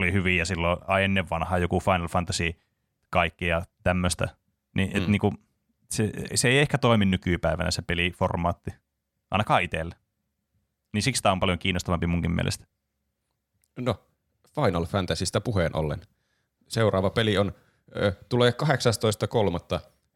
hyviä ja silloin ai, ennen vanha joku Final Fantasy kaikkea ja tämmöistä. Ni, mm. Niin, kuin, se, se, ei ehkä toimi nykypäivänä se peliformaatti, ainakaan itselle. Niin siksi tämä on paljon kiinnostavampi munkin mielestä. No, Final Fantasystä puheen ollen. Seuraava peli on, äh, tulee